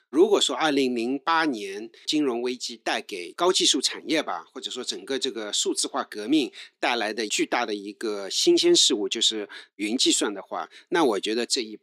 如果说2008年金融危机带给高技术产业吧，或者说整个这个数字化革命带来的巨大的一个新鲜事物就是云计算的话，那我觉得这一